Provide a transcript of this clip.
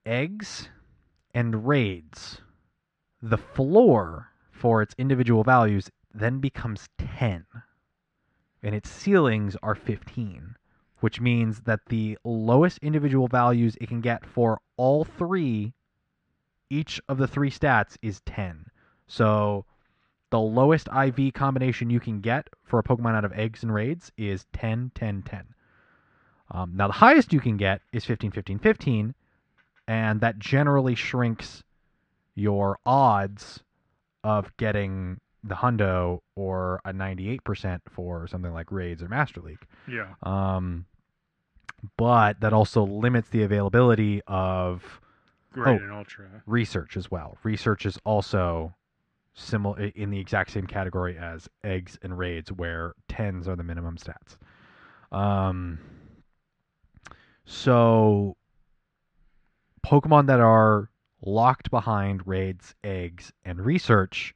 eggs and raids, the floor for its individual values then becomes 10 and its ceilings are 15, which means that the lowest individual values it can get for all three. Each of the three stats is 10. So the lowest IV combination you can get for a Pokemon out of eggs and raids is 10, 10, 10. Um, now, the highest you can get is 15, 15, 15. And that generally shrinks your odds of getting the Hundo or a 98% for something like raids or Master League. Yeah. Um, but that also limits the availability of great oh, and ultra research as well research is also similar in the exact same category as eggs and raids where 10s are the minimum stats um so pokemon that are locked behind raids eggs and research